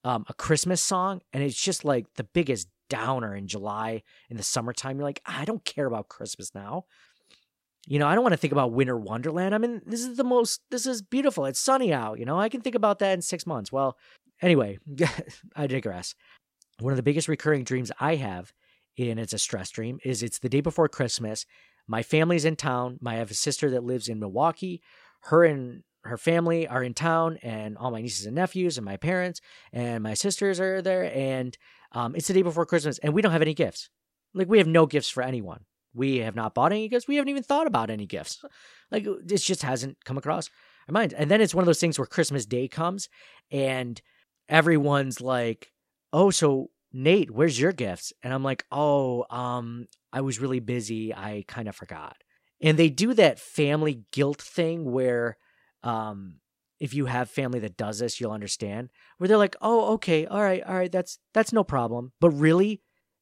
um, a Christmas song and it's just like the biggest downer in July in the summertime? You're like, I don't care about Christmas now. You know, I don't want to think about Winter Wonderland. I mean, this is the most, this is beautiful. It's sunny out. You know, I can think about that in six months. Well, Anyway, I digress. One of the biggest recurring dreams I have, and it's a stress dream, is it's the day before Christmas. My family's in town. My have a sister that lives in Milwaukee. Her and her family are in town, and all my nieces and nephews, and my parents, and my sisters are there. And um, it's the day before Christmas, and we don't have any gifts. Like, we have no gifts for anyone. We have not bought any gifts. We haven't even thought about any gifts. Like, it just hasn't come across our mind. And then it's one of those things where Christmas Day comes, and everyone's like oh so Nate where's your gifts and i'm like oh um i was really busy i kind of forgot and they do that family guilt thing where um if you have family that does this you'll understand where they're like oh okay all right all right that's that's no problem but really